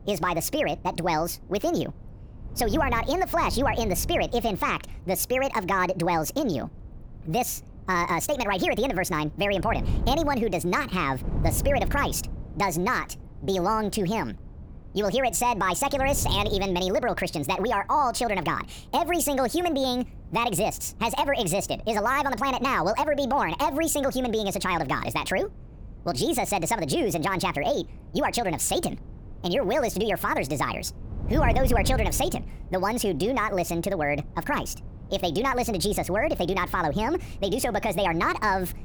is by the spirit that dwells within you. So, you are not in the flesh, you are in the spirit, if in fact the spirit of God dwells in you. This uh, uh, statement right here at the end of verse 9, very important. Anyone who does not have the spirit of Christ does not belong to him. You will hear it said by secularists and even many liberal Christians that we are all children of God. Every single human being that exists, has ever existed, is alive on the planet now, will ever be born, every single human being is a child of God. Is that true? Well, Jesus said to some of the Jews in John chapter 8, "You are children of Satan, and your will is to do your father's desires." Who are those who are children of Satan? The ones who do not listen to the word of Christ. If they do not listen to Jesus' word, if they do not follow him, they do so because they are not of